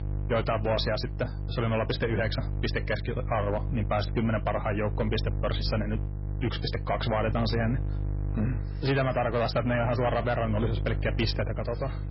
joitain vuosia sitten, jos oli 0,9 pistekeskiarvo, niin pääsit kymmenen parhaan joukkoon pistepörssissä, niin nyt 1,2 vaaditaan siihen. Niin hmm. Sitä mä tarkoitan sitä, että ne ei ole ihan suoraan verran olisi, pelkkiä pisteitä katsotaan.